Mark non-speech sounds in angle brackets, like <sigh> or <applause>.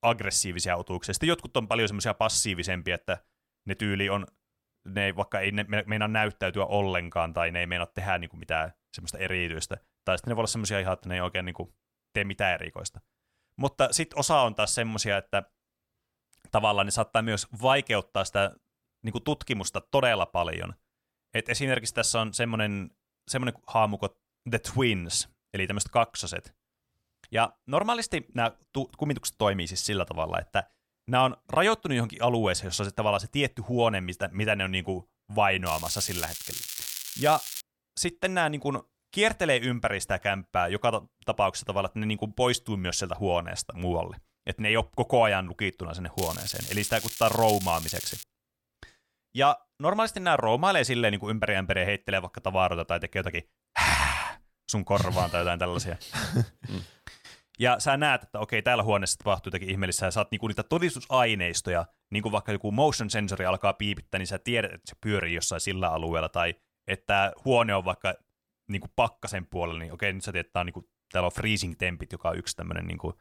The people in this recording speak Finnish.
aggressiivisia otuksia. Sitten Jotkut on paljon semmoisia passiivisempia, että ne tyyli on, ne ei, vaikka ei meinaa näyttäytyä ollenkaan, tai ne ei meinaa tehdä niin mitään semmoista erityistä, tai sitten ne voi olla semmoisia ihan, että ne ei oikein niin tee mitään erikoista. Mutta sitten osa on taas semmoisia, että tavallaan ne saattaa myös vaikeuttaa sitä niin tutkimusta todella paljon. Et esimerkiksi tässä on semmoinen haamuko The Twins, eli tämmöiset kaksoset. Ja normaalisti nämä kummitukset toimii siis sillä tavalla, että nämä on rajoittunut johonkin alueeseen, jossa on se, se tietty huone, mitä, mitä ne on niin kuin vainoamassa sillä hetkellä. Ja sitten nämä niin kuin, kiertelee ympäri sitä kämppää joka tapauksessa tavalla, että ne niin kuin, poistuu myös sieltä huoneesta muualle. Että ne ei ole koko ajan lukittuna sinne huoneeseen. Eli sitä kutsutaan roumaamiseksi. Ja normaalisti nämä roomailee silleen niin kuin heittelee vaikka tavaroita tai tekee jotakin sun korvaan <coughs> tai jotain tällaisia. <tos> <tos> ja sä näet, että okei, täällä huoneessa tapahtuu jotakin ihmeellistä, ja sä oot niinku niitä todistusaineistoja, niin kuin vaikka joku motion sensori alkaa piipittää, niin sä tiedät, että se pyörii jossain sillä alueella, tai että huone on vaikka niinku pakkasen puolella, niin okei, nyt sä tiedät, että tämä täällä on, niinku, on freezing tempit, joka on yksi tämmöinen niinku,